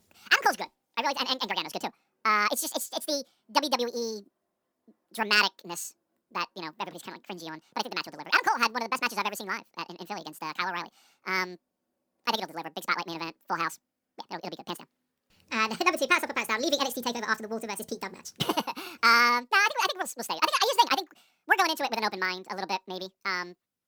Adam Cole's good, I really and and, and Gargano's good too. Uh, it's just it's it's the WWE dramaticness that you know everybody's kind of like cringy on, but I think the match will deliver. Adam Cole had one of the best matches I've ever seen live at in, in Philly against uh, Kyle O'Reilly. Um, I think it'll deliver big spotlight main event full house. Yeah, it'll it'll be good pants down. And number two, pants up or pants down, leaving NXT takeover after the Walter versus Pete Dunne match. uh, no, I think I think we'll we'll stay. I think here's the thing: I think we're going into it with an open mind a little bit, maybe. Um,